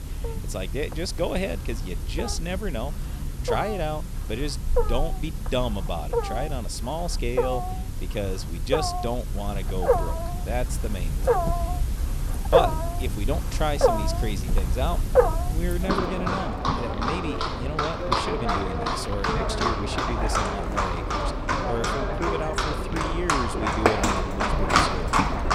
it's like, yeah, just go ahead because you just never know. Try it out, but just. Don't be dumb about it. Try it on a small scale because we just don't want to go broke. That's the main thing. But if we don't try some of these crazy things out, we're never going to know that maybe, you know what, we should have been doing this. Or next year, we should do this on a lot more acres. Or if we prove it out for three years, we do it on a much bigger scale.